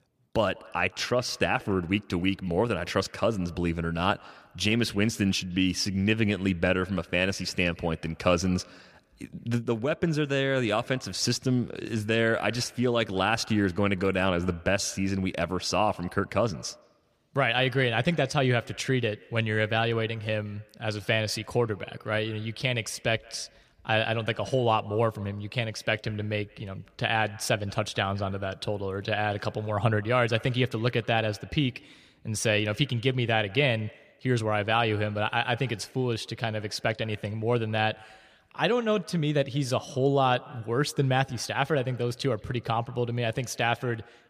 But I trust Stafford week to week more than I trust Cousins, believe it or not. Jameis Winston should be significantly better from a fantasy standpoint than Cousins. The, the weapons are there, the offensive system is there. I just feel like last year is going to go down as the best season we ever saw from Kirk Cousins right i agree and i think that's how you have to treat it when you're evaluating him as a fantasy quarterback right you know you can't expect I, I don't think a whole lot more from him you can't expect him to make you know to add seven touchdowns onto that total or to add a couple more hundred yards i think you have to look at that as the peak and say you know if he can give me that again here's where i value him but i, I think it's foolish to kind of expect anything more than that i don't know to me that he's a whole lot worse than matthew stafford i think those two are pretty comparable to me i think stafford